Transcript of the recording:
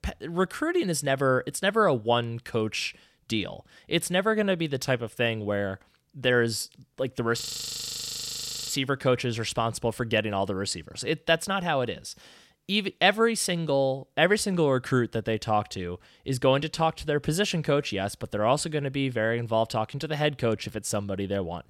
Recruiting is never—it's never a one coach deal. It's never going to be the type of thing where there is like the receiver coach is responsible for getting all the receivers. It, that's not how it is. Every single every single recruit that they talk to is going to talk to their position coach. Yes, but they're also going to be very involved talking to the head coach if it's somebody they want.